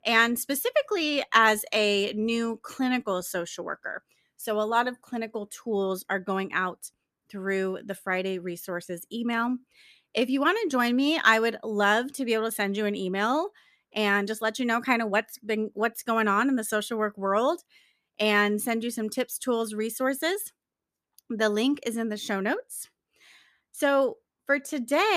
and specifically as a new clinical social worker. So a lot of clinical tools are going out through the Friday Resources email. If you want to join me, I would love to be able to send you an email and just let you know kind of what's been what's going on in the social work world and send you some tips, tools, resources. The link is in the show notes. So, for